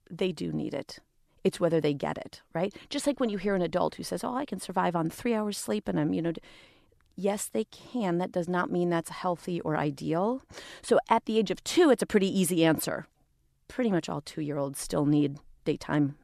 they do need it. It's whether they get it, right? Just like when you hear an adult who says, Oh, I can survive on three hours' sleep and I'm, you know, d-. yes, they can. That does not mean that's healthy or ideal. So at the age of two, it's a pretty easy answer. Pretty much all two year olds still need. Daytime